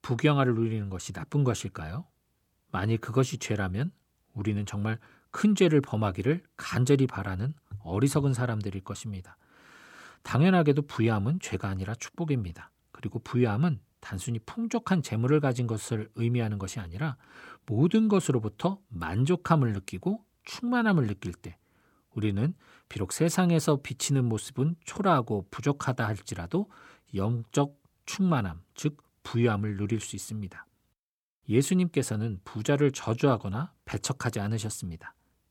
부경화를 누리는 것이 나쁜 것일까요? 만일 그것이 죄라면 우리는 정말 큰 죄를 범하기를 간절히 바라는 어리석은 사람들일 것입니다. 당연하게도 부유함은 죄가 아니라 축복입니다. 그리고 부유함은 단순히 풍족한 재물을 가진 것을 의미하는 것이 아니라 모든 것으로부터 만족함을 느끼고 충만함을 느낄 때 우리는 비록 세상에서 비치는 모습은 초라하고 부족하다 할지라도 영적 충만함, 즉, 부유함을 누릴 수 있습니다. 예수님께서는 부자를 저주하거나 배척하지 않으셨습니다.